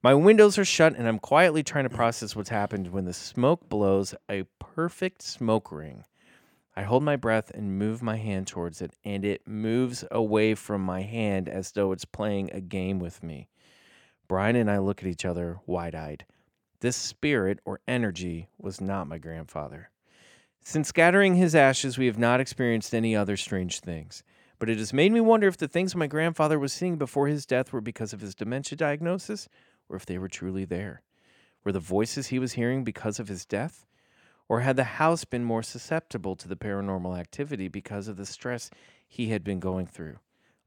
My windows are shut, and I'm quietly trying to process what's happened when the smoke blows a perfect smoke ring. I hold my breath and move my hand towards it, and it moves away from my hand as though it's playing a game with me. Brian and I look at each other, wide eyed. This spirit or energy was not my grandfather. Since scattering his ashes, we have not experienced any other strange things, but it has made me wonder if the things my grandfather was seeing before his death were because of his dementia diagnosis, or if they were truly there. Were the voices he was hearing because of his death, or had the house been more susceptible to the paranormal activity because of the stress he had been going through?